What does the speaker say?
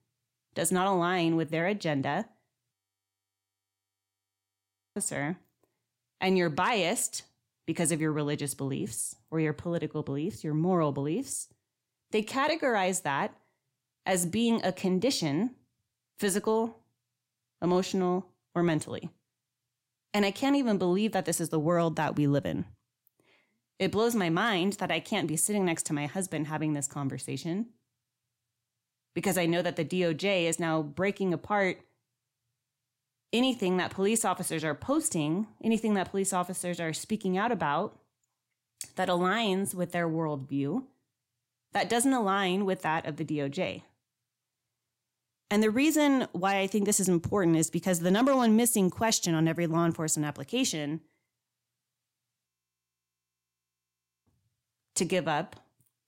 does not align with their agenda, officer, and you're biased because of your religious beliefs or your political beliefs, your moral beliefs, they categorize that as being a condition physical, emotional, or mentally. And I can't even believe that this is the world that we live in. It blows my mind that I can't be sitting next to my husband having this conversation because I know that the DOJ is now breaking apart anything that police officers are posting, anything that police officers are speaking out about that aligns with their worldview, that doesn't align with that of the DOJ. And the reason why I think this is important is because the number one missing question on every law enforcement application. to give up